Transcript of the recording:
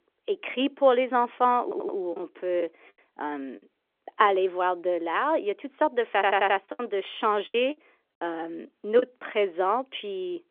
écrites pour les enfants ou on peut euh, aller voir de l'art. Il y a toutes sortes de façons de changer euh, notre présent, puis